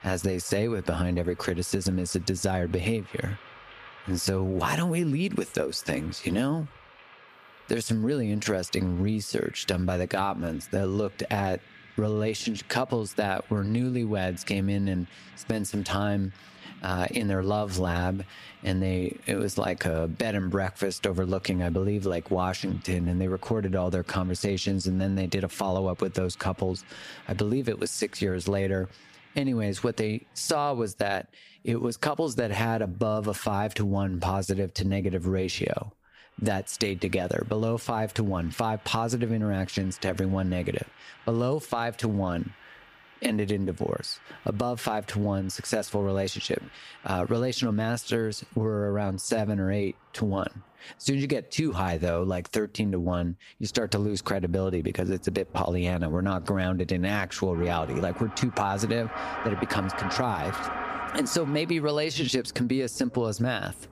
as they say, with behind every criticism is a desired behavior. And so why don't we lead with those things, you know? There's some really interesting research done by the Gottmans that looked at relationship couples that were newlyweds came in and spent some time uh, in their love lab, and they it was like a bed and breakfast overlooking I believe like Washington, and they recorded all their conversations, and then they did a follow up with those couples. I believe it was six years later. Anyways, what they saw was that it was couples that had above a five to one positive to negative ratio that stayed together below 5 to 1 five positive interactions to every one negative below 5 to 1 ended in divorce above 5 to 1 successful relationship uh, relational masters were around 7 or 8 to 1 as soon as you get too high though like 13 to 1 you start to lose credibility because it's a bit pollyanna we're not grounded in actual reality like we're too positive that it becomes contrived and so maybe relationships can be as simple as math